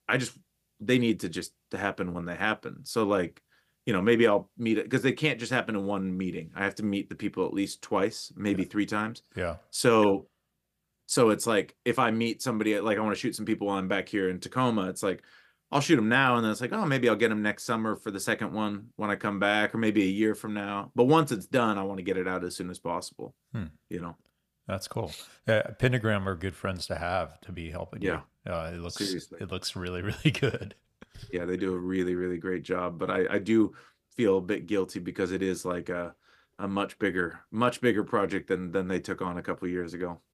i just they need to just to happen when they happen so like you know maybe i'll meet it because they can't just happen in one meeting i have to meet the people at least twice maybe yeah. three times yeah so yeah. so it's like if i meet somebody like i want to shoot some people while i'm back here in tacoma it's like i'll shoot them now and then it's like oh maybe i'll get them next summer for the second one when i come back or maybe a year from now but once it's done i want to get it out as soon as possible hmm. you know that's cool yeah, pentagram are good friends to have to be helping yeah you. Uh, it looks Seriously. it looks really really good yeah, they do a really, really great job, but I, I do feel a bit guilty because it is like a, a much bigger, much bigger project than than they took on a couple of years ago.